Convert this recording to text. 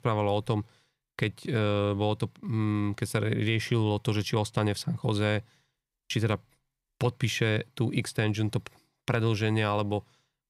o tom, keď, bolo to, keď sa riešilo to, že či ostane v San Jose, či teda podpíše tú extension, to predĺženie, alebo,